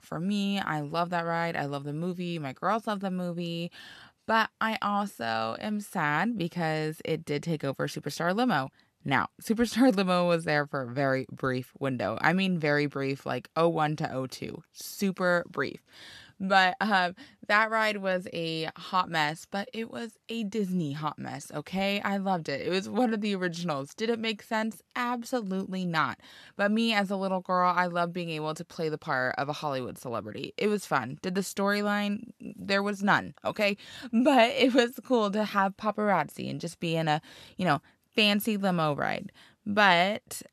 for me. I love that ride. I love the movie. My girls love the movie. But I also am sad because it did take over Superstar Limo. Now, Superstar Limo was there for a very brief window. I mean, very brief, like 01 to 02, super brief but um, that ride was a hot mess but it was a disney hot mess okay i loved it it was one of the originals did it make sense absolutely not but me as a little girl i loved being able to play the part of a hollywood celebrity it was fun did the storyline there was none okay but it was cool to have paparazzi and just be in a you know fancy limo ride but